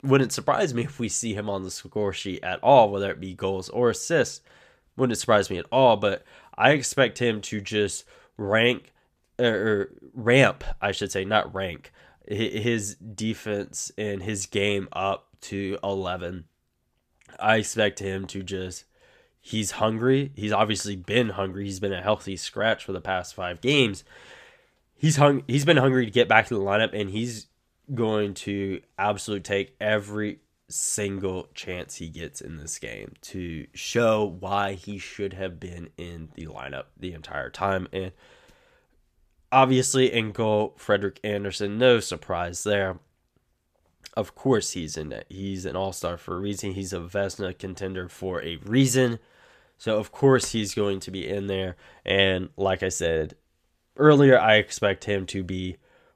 wouldn't surprise me if we see him on the score sheet at all whether it be goals or assists wouldn't it surprise me at all but i expect him to just rank or er, ramp i should say not rank his defense and his game up to 11 i expect him to just He's hungry he's obviously been hungry he's been a healthy scratch for the past five games he's hung he's been hungry to get back to the lineup and he's going to absolutely take every single chance he gets in this game to show why he should have been in the lineup the entire time and obviously and goal Frederick Anderson no surprise there. Of course he's in that. He's an all-star for a reason. He's a Vesna contender for a reason. So, of course, he's going to be in there. And, like I said earlier, I expect him to be,